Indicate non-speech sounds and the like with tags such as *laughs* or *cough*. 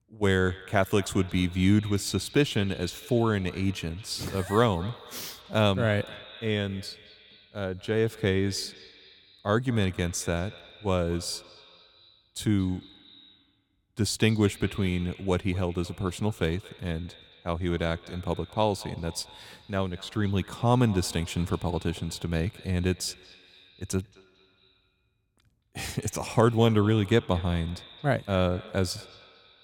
where Catholics would be viewed with suspicion as foreign agents *laughs* of Rome, um, right? And uh, JFK's argument against that was to distinguish between what he held as a personal faith and how he would act in public policy, and that's now an extremely common distinction for politicians to make, and it's it's a it's a hard one to really get behind, right? Uh, as